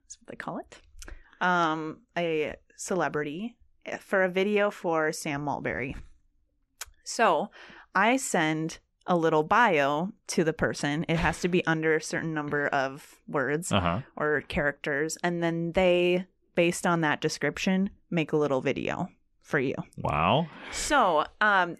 what they call it, um, a celebrity for a video for Sam Mulberry. So I send a little bio to the person. It has to be under a certain number of words uh-huh. or characters. And then they, based on that description, make a little video for you. Wow. So um,